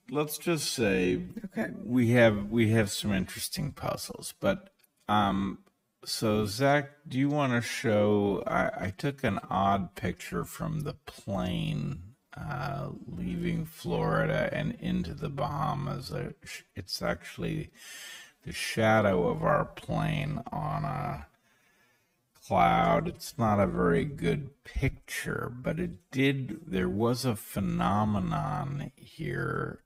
let's just say okay. we have we have some interesting puzzles. But um, so, Zach, do you want to show? I, I took an odd picture from the plane uh, leaving Florida and into the Bahamas. It's actually the shadow of our plane on a cloud. It's not a very good picture, but it did. There was a phenomenon here.